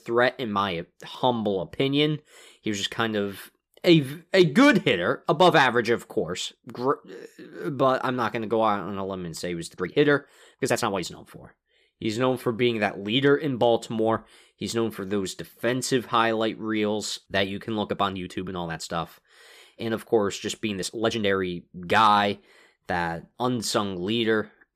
threat, in my humble opinion. He was just kind of a, a good hitter, above average, of course, but I'm not going to go out on a limb and say he was the great hitter because that's not what he's known for. He's known for being that leader in Baltimore. He's known for those defensive highlight reels that you can look up on YouTube and all that stuff. And of course, just being this legendary guy that unsung leader